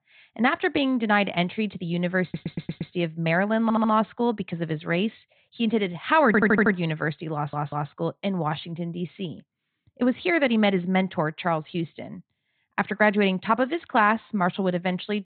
And after being denied entry to the University of Maryland Law School because of his race, he attended Howard University Law School in Washington, D.C. It was here that he met his mentor, Charles Houston. After graduating top of his class, Marshall would eventually